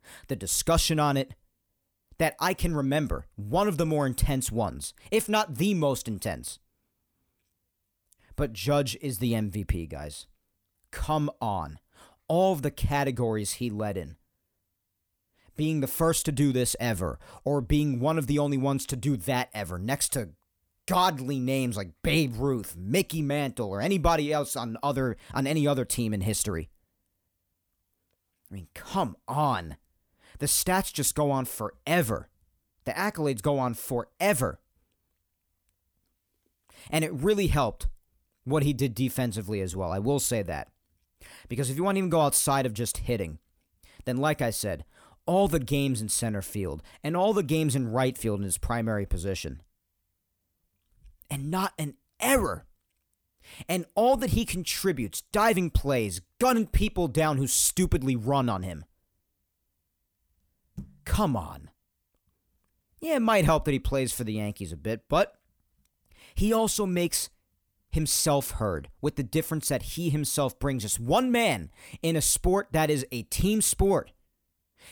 the discussion on it. That I can remember, one of the more intense ones, if not the most intense. But Judge is the MVP, guys. Come on. All of the categories he led in. Being the first to do this ever, or being one of the only ones to do that ever, next to godly names like Babe Ruth, Mickey Mantle, or anybody else on, other, on any other team in history. I mean, come on. The stats just go on forever. The accolades go on forever. And it really helped what he did defensively as well. I will say that. Because if you want to even go outside of just hitting, then, like I said, all the games in center field and all the games in right field in his primary position, and not an error, and all that he contributes, diving plays, gunning people down who stupidly run on him. Come on. Yeah, it might help that he plays for the Yankees a bit, but he also makes himself heard with the difference that he himself brings us. One man in a sport that is a team sport.